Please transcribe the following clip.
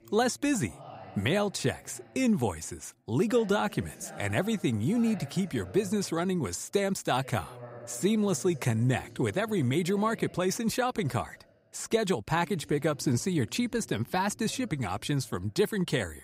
less busy. Mail checks, invoices, legal documents, and everything you need to keep your business running with stamps.com seamlessly connect with every major marketplace and shopping cart. Schedule package pickups and see your cheapest and fastest shipping options from different